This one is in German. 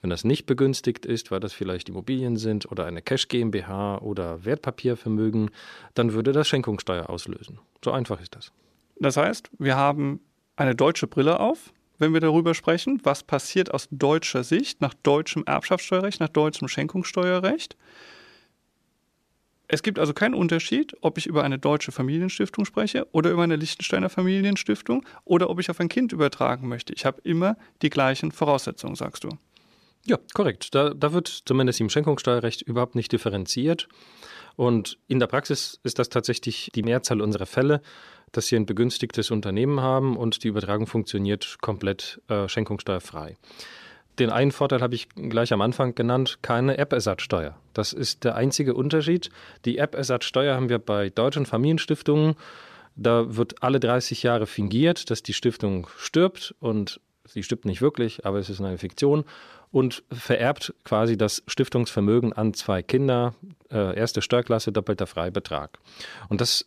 Wenn das nicht begünstigt ist, weil das vielleicht Immobilien sind oder eine Cash-GmbH oder Wertpapiervermögen, dann würde das Schenkungssteuer auslösen. So einfach ist das. Das heißt, wir haben eine deutsche Brille auf, wenn wir darüber sprechen, was passiert aus deutscher Sicht nach deutschem Erbschaftssteuerrecht, nach deutschem Schenkungssteuerrecht. Es gibt also keinen Unterschied, ob ich über eine deutsche Familienstiftung spreche oder über eine Liechtensteiner Familienstiftung oder ob ich auf ein Kind übertragen möchte. Ich habe immer die gleichen Voraussetzungen, sagst du. Ja, korrekt. Da, da wird zumindest im Schenkungssteuerrecht überhaupt nicht differenziert. Und in der Praxis ist das tatsächlich die Mehrzahl unserer Fälle, dass sie ein begünstigtes Unternehmen haben und die Übertragung funktioniert komplett äh, Schenkungssteuerfrei den einen Vorteil habe ich gleich am Anfang genannt, keine App Ersatzsteuer. Das ist der einzige Unterschied. Die App Ersatzsteuer haben wir bei deutschen Familienstiftungen, da wird alle 30 Jahre fingiert, dass die Stiftung stirbt und sie stirbt nicht wirklich, aber es ist eine Fiktion und vererbt quasi das Stiftungsvermögen an zwei Kinder, erste Steuerklasse doppelter Freibetrag. Und das